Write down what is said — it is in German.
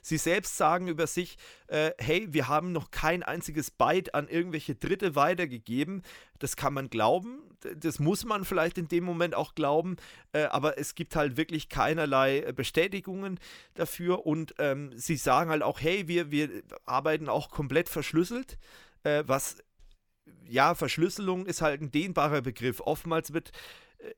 Sie selbst sagen über sich, äh, hey, wir haben noch kein einziges Byte an irgendwelche Dritte weitergegeben. Das kann man glauben. Das muss man vielleicht in dem Moment auch glauben. Äh, aber es gibt halt wirklich keinerlei Bestätigungen dafür. Und ähm, sie sagen halt auch, hey, wir, wir arbeiten auch komplett verschlüsselt was ja Verschlüsselung ist halt ein dehnbarer Begriff. Oftmals wird